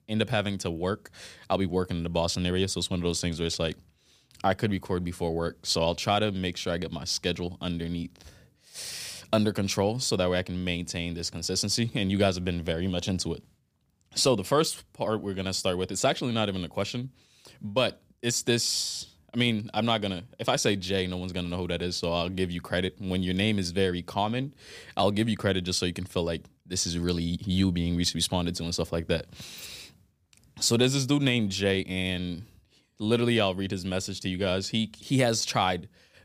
end up having to work i'll be working in the boston area so it's one of those things where it's like i could record before work so i'll try to make sure i get my schedule underneath under control so that way i can maintain this consistency and you guys have been very much into it so the first part we're going to start with it's actually not even a question but it's this I mean, I'm not gonna if I say Jay, no one's gonna know who that is, so I'll give you credit. When your name is very common, I'll give you credit just so you can feel like this is really you being responded to and stuff like that. So there's this dude named Jay and literally I'll read his message to you guys. He he has tried